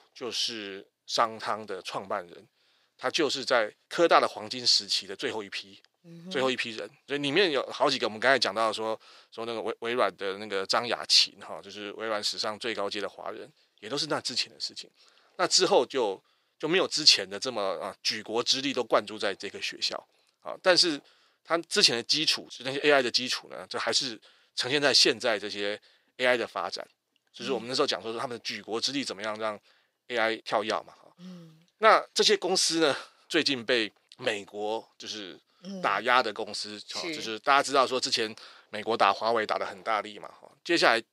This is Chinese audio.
就是商汤的创办人，他就是在科大的黄金时期的最后一批，嗯、哼最后一批人。所以里面有好几个，我们刚才讲到说说那个微微软的那个张亚琴，哈、哦，就是微软史上最高阶的华人，也都是那之前的事情。那之后就。就没有之前的这么啊，举国之力都灌注在这个学校啊，但是它之前的基础，那些 AI 的基础呢，就还是呈现在现在这些 AI 的发展，嗯、就是我们那时候讲说，说他们的举国之力怎么样让 AI 跳跃嘛，哈、啊嗯，那这些公司呢，最近被美国就是打压的公司、嗯啊，就是大家知道说之前美国打华为打的很大力嘛，哈、啊，接下来